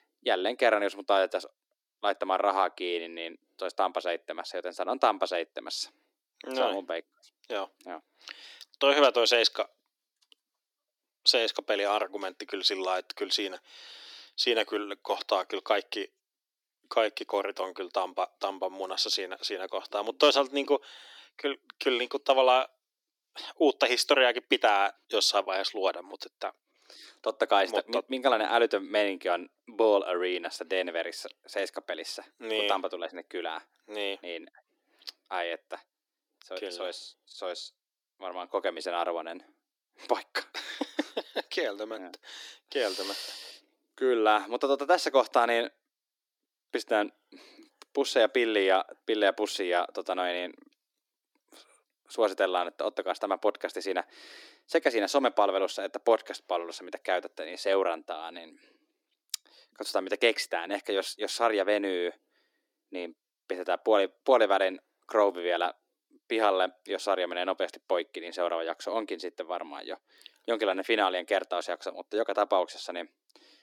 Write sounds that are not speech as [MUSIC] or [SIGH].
jälleen kerran, jos mut laittamaan rahaa kiinni, niin se Tampa seitsemässä, joten sanon Tampa seitsemässä. Se on mun Joo. Toi hyvä toi seiska, seiska peli argumentti kyllä sillä, että kyllä siinä, siinä kyllä kohtaa kyllä kaikki, kaikki korit on kyllä Tampa, Tampan munassa siinä, siinä kohtaa, mutta toisaalta niin kuin, kyllä, kyllä niin kuin tavallaan uutta historiaakin pitää jossain vaiheessa luoda, mutta että... Totta kai sitä, mutta... minkälainen älytön meninki on Ball Arenassa, Denverissä Seiskapelissä, niin. kun Tampa tulee sinne kylään. Niin. niin ai että, se, se, olisi, se olisi varmaan kokemisen arvoinen paikka. [LAUGHS] kieltämättä, [LAUGHS] kieltämättä. Kyllä, mutta tota, tässä kohtaa niin pistetään pusseja pilliin ja pilliä pussiin ja tota noin niin, Suositellaan, että ottakaa tämä podcasti siinä, sekä siinä somepalvelussa että podcast-palvelussa, mitä käytätte, niin seurantaa, niin katsotaan mitä keksitään. Ehkä jos, jos sarja venyy, niin pistetään puolivärinen puolivärin crowbe vielä pihalle. Jos sarja menee nopeasti poikki, niin seuraava jakso onkin sitten varmaan jo jonkinlainen finaalien kertausjakso. Mutta joka tapauksessa, niin